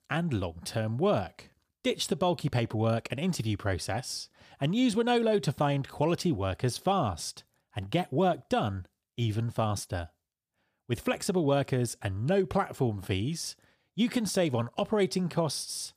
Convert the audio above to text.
and long term work. Ditch the bulky paperwork and interview process and use Winolo to find quality workers fast and get work done even faster with flexible workers and no platform fees you can save on operating costs